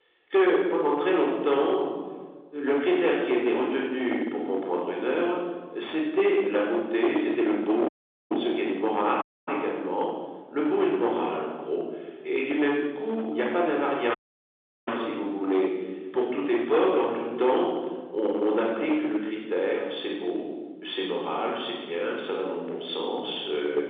que pendant très longtemps, le critère qui était retenu pour comprendre une œuvre, c'était la beauté, c'était le beau, ce qui était moral également, le beau et le moral en gros. Et du même coup, il n'y a pas d'invariance, si vous voulez. Pour toute époque, en tout temps, on, on applique le critère, c'est beau, c'est moral, c'est bien, ça va dans le bon sens.